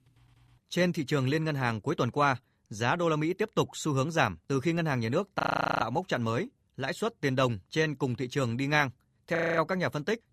Trên thị trường liên ngân hàng cuối tuần qua, giá đô la Mỹ tiếp tục xu hướng giảm từ khi ngân hàng nhà nước tạo mốc chặn mới, lãi suất tiền đồng trên cùng thị trường đi ngang. Theo các nhà phân tích,